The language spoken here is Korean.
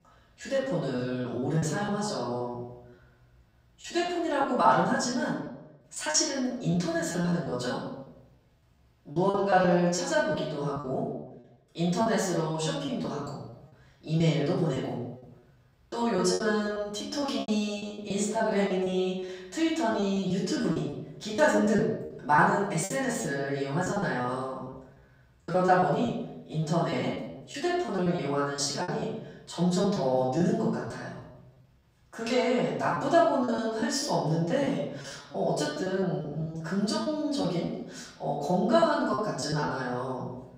휴대폰을 오래 사용하죠. 휴대폰이라고 말은 하지만 사실은 인터넷을 하는 거죠. 무언가를 찾아보기도 하고, 인터넷으로 쇼핑도 하고, 이메일도 보내고, 또 요즘은 틱톡이니, 인스타그램이니, 트위터니, 유튜브니, 기타 등등 많은 SNS를 이용하잖아요. 그러다 보니 인터넷, 휴대폰을 이용하는 시간이 점점 더 느는 것 같아요. 그게 나쁘다고는 할수 없는데, 어쨌든 긍정적인 건강한 것 같지는 않아요.